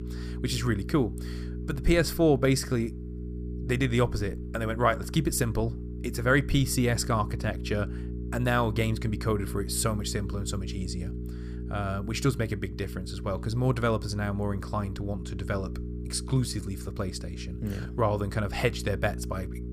which is really cool. But the PS4 basically. They did the opposite, and they went right. Let's keep it simple. It's a very PC-esque architecture, and now games can be coded for it so much simpler and so much easier, uh, which does make a big difference as well. Because more developers are now more inclined to want to develop exclusively for the PlayStation, yeah. rather than kind of hedge their bets by